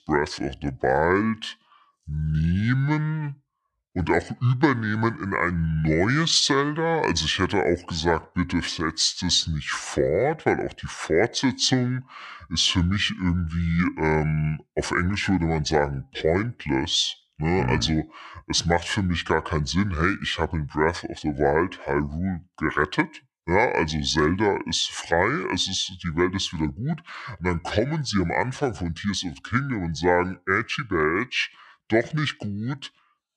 Breath of the Wild nehmen und auch übernehmen in ein neues Zelda. Also ich hätte auch gesagt, bitte setzt es nicht fort, weil auch die Fortsetzung ist für mich irgendwie ähm, auf Englisch würde man sagen pointless. Ne? Mhm. Also es macht für mich gar keinen Sinn. Hey, ich habe in Breath of the Wild Hyrule gerettet. Ja? Also Zelda ist frei. Es ist die Welt ist wieder gut. Und dann kommen sie am Anfang von Tears of the Kingdom und sagen, edgy Badge, doch nicht gut.